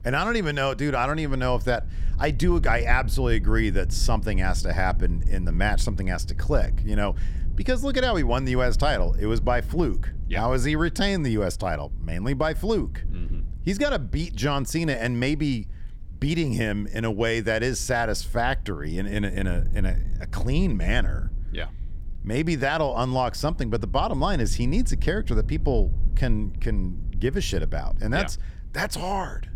and I don't even know, dude. I don't even know if that. I do. I absolutely agree that something has to happen in the match. Something has to click, you know, because look at how he won the U.S. title. It was by fluke. Yeah. How has he retained the U.S. title mainly by fluke? Mm-hmm. He's got to beat John Cena and maybe beating him in a way that is satisfactory in in a, in a in, a, in a, a clean manner. Yeah, maybe that'll unlock something. But the bottom line is he needs a character that people can can give a shit about, and that's. Yeah. That's hard.